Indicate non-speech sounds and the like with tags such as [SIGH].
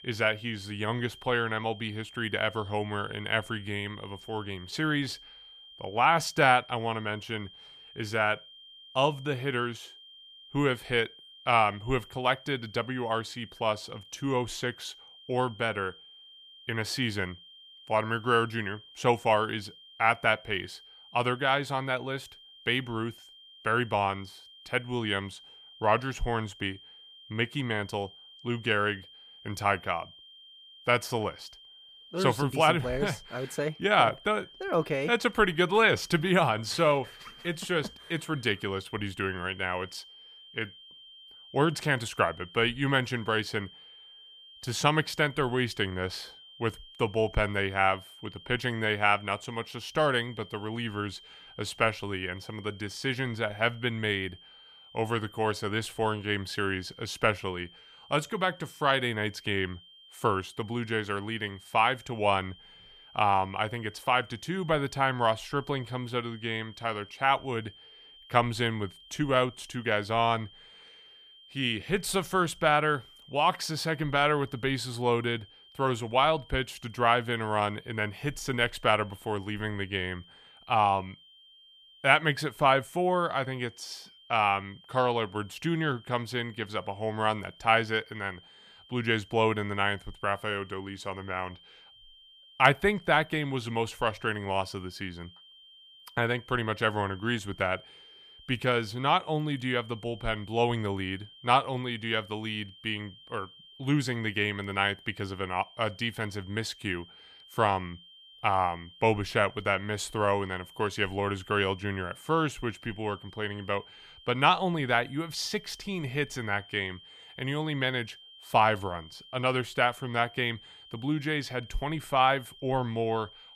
is that he's the youngest player in MLB history to ever homer in every game of a four game series. The last stat I want to mention is that. Of the hitters who have hit, um, who have collected a WRC plus of two oh six or better in a season, Vladimir Guerrero Jr. so far is at that pace. Other guys on that list: Babe Ruth, Barry Bonds, Ted Williams, Rogers Hornsby, Mickey Mantle, Lou Gehrig, and Ty Cobb. That's the list. Those so for flat players [LAUGHS] i would say yeah the, they're okay that's a pretty good list to be on. so [LAUGHS] it's just it's ridiculous what he's doing right now it's it words can't describe it but you mentioned bryson to some extent they're wasting this with the bullpen they have with the pitching they have not so much the starting but the relievers especially and some of the decisions that have been made over the course of this foreign game series especially let's go back to friday night's game first. The Blue Jays are leading five to one. Um, I think it's five to two by the time Ross Stripling comes out of the game. Tyler Chatwood comes in with two outs, two guys on. He hits the first batter, walks the second batter with the bases loaded, throws a wild pitch to drive in a run and then hits the next batter before leaving the game. Um, that makes it five, four. I think it's, um, Carl Edwards Jr. who comes in, gives up a home run that ties it. And then Blue Jays blow it in the ninth with Rafael Dolis on the mound. I think that game was the most frustrating loss of the season. I think pretty much everyone agrees with that because not only do you have the bullpen blowing the lead, not only do you have the lead being or losing the game in the ninth because of an, a defensive miscue from um, Bobichet with that missed throw, and then of course you have Lourdes Gurriel Jr. at first, which people were complaining about. But not only that, you have 16 hits in that game, and you only manage. Five runs. Another stat from that game: the Blue Jays had 25 or more